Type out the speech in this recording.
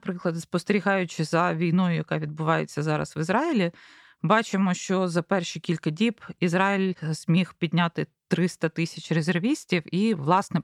спостерігаючи за війною, яка відбувається зараз в Ізраїлі, бачимо, що за перші кілька діб Ізраїль зміг підняти 300 тисяч резервістів і, власне,